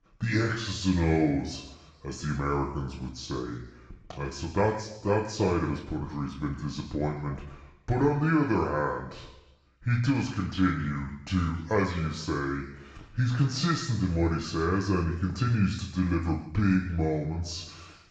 the X's and O's, as the Americans would say. Uh, so that's that side of his punditry has been a disappointment. But on the other hand, he does continue to, as you say, he's consistent in what he says, and he continues to deliver big moments.